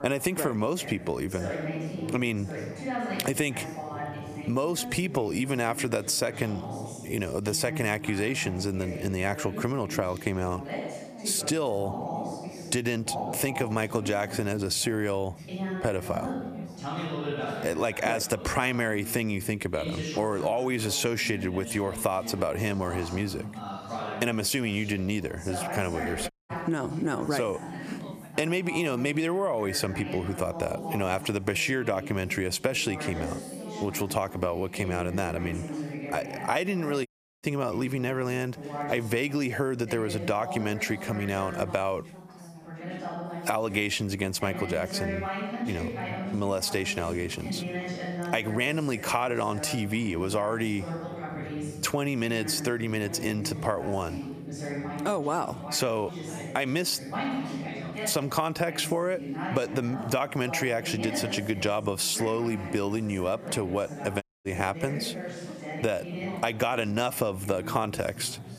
And I think right. for most people, even. I mean, I think most people, even after that second you know, the second accusations in the in the actual criminal trial came out still didn't think of Michael Jackson as a serial pedophile. Like as the primary thing you think about him, or always associated with your thoughts about him or his music. And I'm assuming you didn't either is kind of what you're saying. no, no. Right. So and maybe you know, maybe there were always some people who thought that. You know, after the Bashir documentary especially came out, which we'll talk about what came out in that. I mean I didn't really anything about leaving Neverland. I vaguely heard that there was a documentary coming out about allegations against Michael Jackson, you know, molestation allegations. I randomly caught it on TV. It was already 20 minutes, 30 minutes into part one. Oh, wow. So I missed some context for it, but the documentary actually did such a good job of slowly building you up to what eventually happens. That I got enough of the context